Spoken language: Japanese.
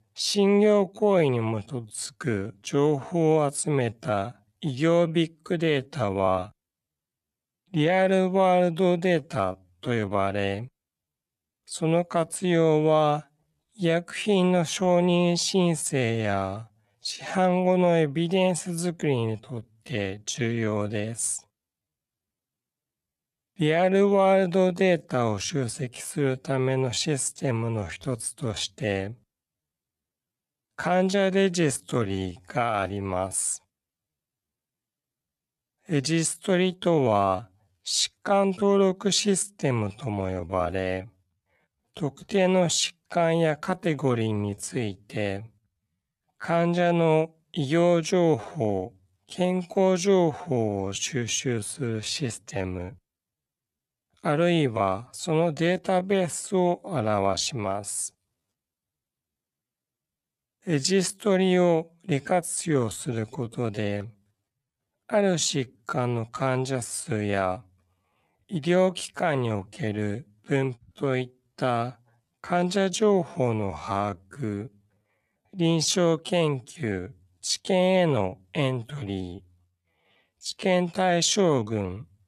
診療行為に基づく情報を集めた医療ビッグデータは、リアルワールドデータと呼ばれ、その活用は医薬品の承認申請や市販後のエビデンスづくりにとって重要です。リアルワールドデータを集積するためのシステムの一つとして、患者レジストリーがあります。レジストリーとは疾患登録システムとも呼ばれ、特定の疾患やカテゴリーについて、患者の医療情報、健康情報を収集するシステム、あるいはそのデータベースを表します。レジストリーを利活用することで、ある疾患の患者数や医療機関における分布といった患者情報の把握、臨床研究、治験へのエントリー、治験対象群